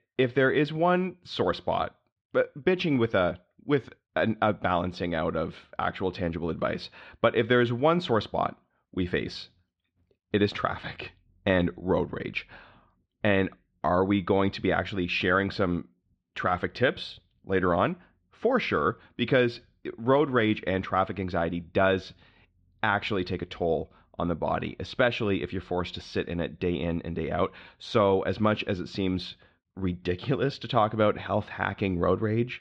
if there is one sore spot, but bitching with a with an, a balancing out of actual tangible advice, but if there is one sore spot. We face it is traffic and road rage. And are we going to be actually sharing some traffic tips later on? For sure, because road rage and traffic anxiety does actually take a toll on the body, especially if you're forced to sit in it day in and day out. So, as much as it seems ridiculous to talk about health hacking road rage,